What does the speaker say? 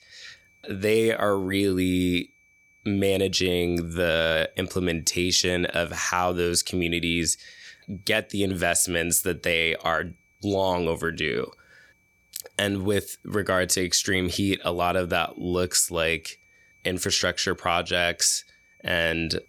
they are really managing the implementation of how those communities get the investments that they are long overdue. And with regard to extreme heat, a lot of that looks like infrastructure projects and